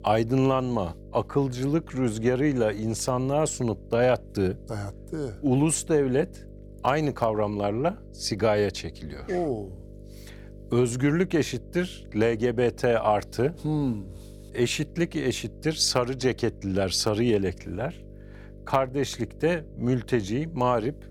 aydınlanma akılcılık rüzgarıyla insanlığa sunup dayattığı Dayattı. ulus devlet aynı kavramlarla sigaya çekiliyor. Oo. Özgürlük eşittir LGBT artı hmm. eşitlik eşittir sarı ceketliler sarı yelekliler kardeşlikte mülteci marip